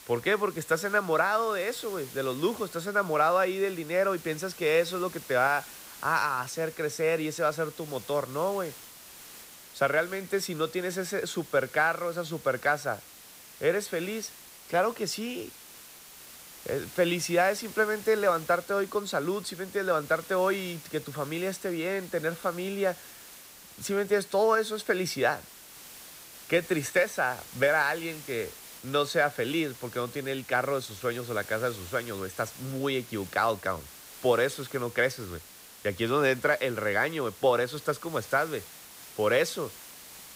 ¿Por qué? Porque estás enamorado de eso, güey. De los lujos. Estás enamorado ahí del dinero y piensas que eso es lo que te va a hacer crecer y ese va a ser tu motor, ¿no, güey? O sea, realmente si no tienes ese supercarro, esa super casa, ¿eres feliz? Claro que sí. Felicidad es simplemente levantarte hoy con salud. Simplemente levantarte hoy y que tu familia esté bien, tener familia. Simplemente es todo eso es felicidad. Qué tristeza ver a alguien que... No sea feliz porque no tiene el carro de sus sueños o la casa de sus sueños, o Estás muy equivocado, cabrón. Por eso es que no creces, güey. Y aquí es donde entra el regaño, güey. Por eso estás como estás, güey. Por eso.